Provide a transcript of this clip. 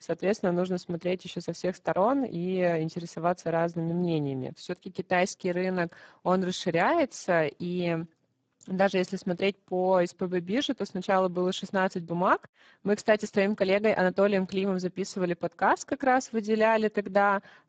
Соответственно, нужно смотреть еще со всех сторон и интересоваться разными мнениями. Все-таки китайский рынок, он расширяется, и... Даже если смотреть по СПБ-бирже, то сначала было 16 бумаг Мы, кстати, с твоим коллегой Анатолием Климом записывали подкаст Как раз выделяли тогда